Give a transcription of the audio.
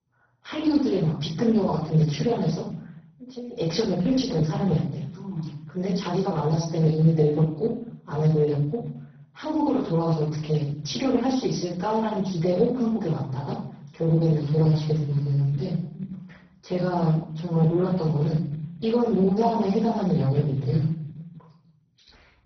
할리우드에 막 비급 영화 같은 데 출연해서 이제 액션을 펼치던 사람이었대요. 음. 근데 자기가 만났을 때는 이미 늙었고 암에 걸렸고 한국으로 돌아와서 어떻게 치료를 할수 있을까라는 기대로 한국에 왔다가 결국에는 돌아가시게 된 분이었는데 음. 제가 정말 놀랐던 거는 이거는 농담에 해당하는 영역인데요.